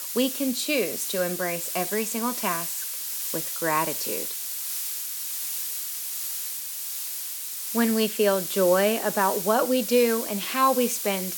we can choose to embrace every single task with gratitude. When we feel joy about what we do and how we spend